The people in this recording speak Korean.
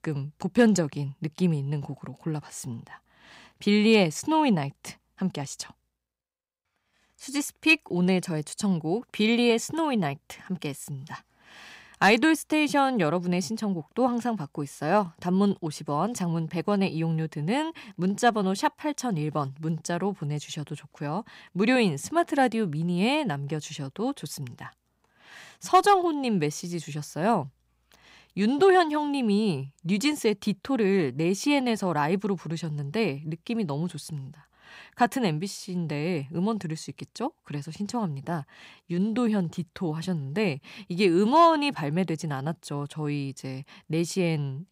보편적인 느낌이 있는 곡으로 골라봤습니다 빌리의 스노우 이 나이트 함께하시죠. 수지스픽 오늘 저의 추천곡 빌리의 스노이 나이트 함께했습니다. 아이돌스테이션 여러분의 신청곡도 항상 받고 있어요. 단문 50원, 장문 100원의 이용료 드는 문자번호 샵 8001번 문자로 보내주셔도 좋고요. 무료인 스마트라디오 미니에 남겨주셔도 좋습니다. 서정훈님 메시지 주셨어요. 윤도현 형님이 뉴진스의 디토를 4시에 내서 라이브로 부르셨는데 느낌이 너무 좋습니다. 같은 MBC인데 음원 들을 수 있겠죠? 그래서 신청합니다. 윤도현 디토 하셨는데, 이게 음원이 발매되진 않았죠. 저희 이제,